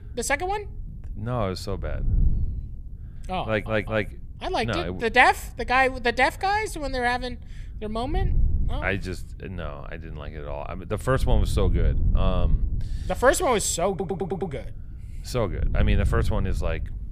The second one? No, it was so bad. Oh, like I liked no, it. It, it, the deaf the guy the deaf guys when they're having their moment. Oh. I just no, I didn't like it at all. I mean, the first one was so good. Um, the first one was so good. So good. I mean, the first one is like.